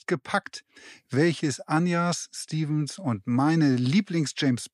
gepackt. Welches Anjas, Stevens und meine Lieblings James